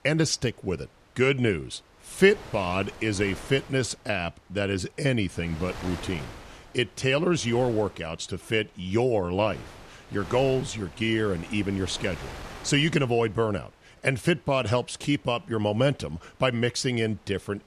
and to stick with it. Good news FitBod is a fitness app that is anything but routine, it tailors your workouts to fit your life. Your goals, your gear, and even your schedule, so you can avoid burnout. And Fitpod helps keep up your momentum by mixing in different